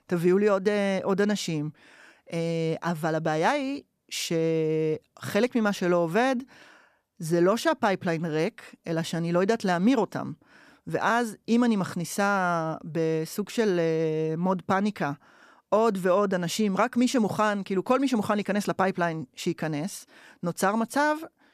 תביאו לי עוד, uh, עוד אנשים uh, אבל הבעיה היא שחלק ממה שלא עובד זה לא שהפייפליין ריק אלא שאני לא יודעת להמיר אותם ואז אם אני מכניסה בסוג של uh, מוד פאניקה, עוד ועוד אנשים רק מי שמוכן כאילו כל מי שמוכן להיכנס לפייפליין שיכנס נוצר מצב